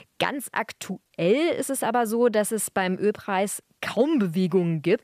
Ganz aktuell ist es aber so, dass es beim Ölpreis... Kaum Bewegungen